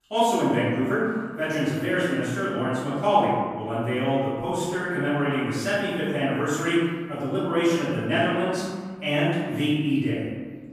Also in Vancouver, Veterans Affairs Minister Lawrence Macaulay will unveil the poster commemorating the 75th anniversary of the liberation of the Netherlands and VE Day.